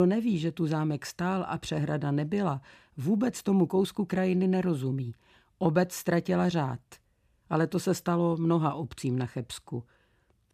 neví, že tu zámek stál a přehrada nebyla, vůbec tomu kousku krajiny nerozumí. Obec ztratila řád. Ale to se stalo mnoha obcím na Chebsku.